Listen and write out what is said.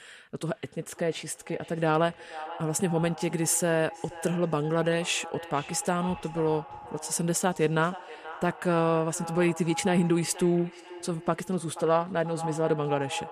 do toho etnické čistky a tak dále. A vlastně v momentě, kdy se odtrhl Bangladeš od Pákistánu, to bylo v roce 71, tak uh, vlastně to byly ty většina hinduistů, co v Pákistánu zůstala, najednou zmizela do Bangladeše.